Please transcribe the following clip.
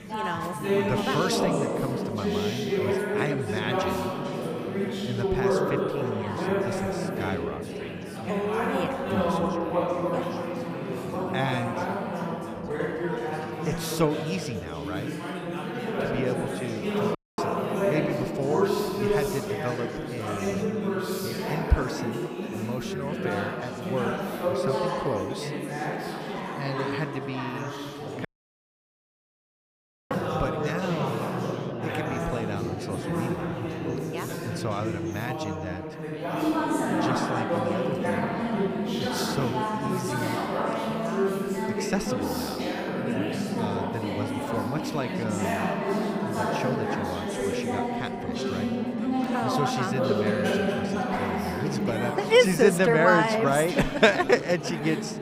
you know. The all that. first thing that comes to my mind was I mm-hmm. imagine in the past 15 years that this has skyrocketed. Yeah. Due to social media. Yeah. And. It's so easy now, right, to be able to to accomplish that maybe before you had to develop a, a in-person emotional affair at work or something close and it had to be kind Yeah. But now it can be played out on social media. Yeah. And so I would imagine that just like any other thing. It's so easy, yeah. Accessible now mm-hmm. uh, than it was before. Much like um, that show that you watched, where she got catfished, right? Oh, and so uh-huh. she's in the marriage. Of course, it's plural marriage, but uh, she's in the marriage, wives. right? and she gets,